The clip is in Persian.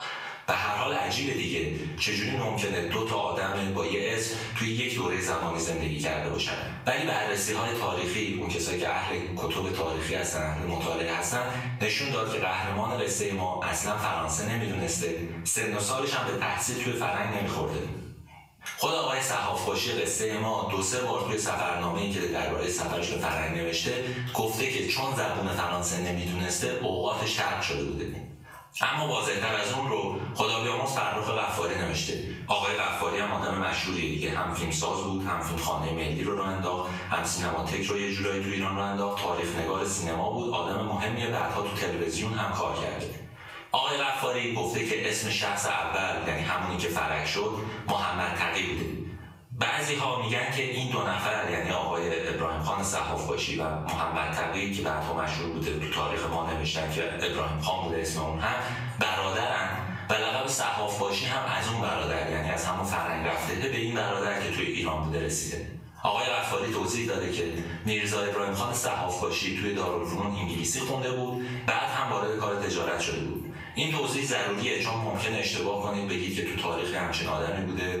به هر حال عجیب دیگه چجوری ممکنه دو تا آدم با یه اسم توی یک دوره زمانی زندگی کرده باشن ولی بررسی های تاریخی اون کسایی که اهل کتب تاریخی هستن اهل مطالعه هستن نشون داد که قهرمان قصه ما اصلا فرانسه نمیدونسته سن و سالش هم به تحصیل توی فرنگ نمیخورده خود آقای صحاف باشی قصه ما دو سه بار توی سفرنامه‌ای که درباره سفرش به فرنگ نوشته گفته که چون زبون فرانسه نمیدونسته اوقاتش ترق شده بوده اما واضحتر از اون رو خدا بیامرز فرخ قفاری نوشته آقای قفاری هم آدم مشهوریه دیگه هم فیلم ساز بود هم فیلم خانه ملی رو راه انداخت هم سینما تک رو یه جورایی تو ایران راه انداخت تاریخ نگار سینما بود آدم مهمی بعدها تو تلویزیون هم کار کرده آقای قفاری گفته که اسم شخص اول یعنی همونی که فلک شد محمد تقی بوده بعضی ها میگن که این دو نفر یعنی آقای ابراهیم خان صحاف باشی و محمد تقی که بعدها مشهور بوده تو تاریخ ما نوشتن که ابراهیم خان بوده اسم اون هم برادرن و لقب صحاف باشی هم از اون برادر یعنی از همون فرنگ رفته به این برادر که توی ایران بوده رسیده. آقای غفاری توضیح داده که میرزا ابراهیم خان صحاف باشی توی دارالفنون انگلیسی خونده بود بعد هم وارد کار تجارت شده بود. این توضیح ضروریه چون ممکنه اشتباه کنید بگید که تو تاریخ همچین آدمی بوده